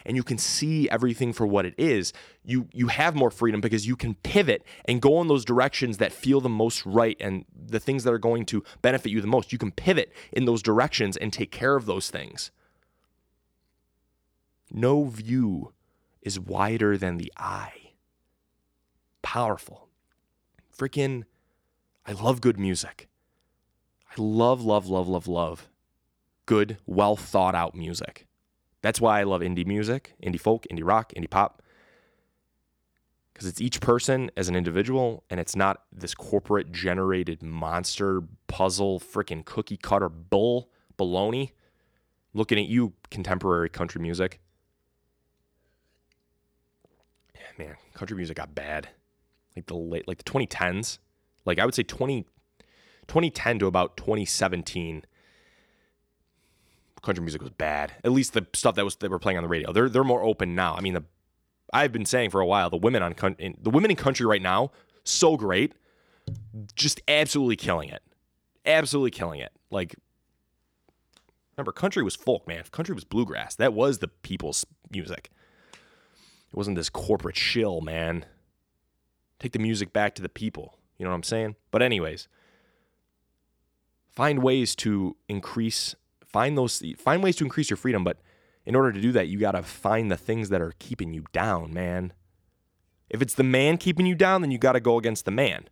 and you can see everything for what it is, you, you have more freedom because you can pivot and go in those directions that feel the most right and the things that are going to benefit you the most. You can pivot in those directions and take care of those things. No view is wider than the eye. Powerful. Freaking. I love good music. I love, love, love, love, love good, well thought out music. That's why I love indie music, indie folk, indie rock, indie pop. Because it's each person as an individual and it's not this corporate generated monster puzzle, freaking cookie cutter, bull, baloney. Looking at you, contemporary country music. Yeah, man, country music got bad. Like the late, like the 2010s. Like I would say 20, 2010 to about 2017, country music was bad, at least the stuff that was, they were playing on the radio, they're, they're more open now. I mean, the, I've been saying for a while the women on in, the women in country right now, so great, just absolutely killing it. absolutely killing it. Like remember, country was folk, man, country was bluegrass, that was the people's music. It wasn't this corporate shill, man. Take the music back to the people. You know what I'm saying, but anyways, find ways to increase find, those, find ways to increase your freedom. But in order to do that, you gotta find the things that are keeping you down, man. If it's the man keeping you down, then you gotta go against the man.